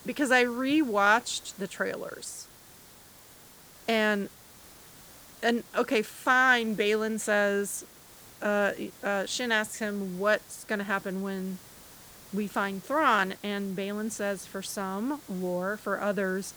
because I re-watched the trailers. And. And okay, fine. Balin says, uh, uh Shin asks him what's going to happen when we find Thrawn. And Balin says, for some, war, for others,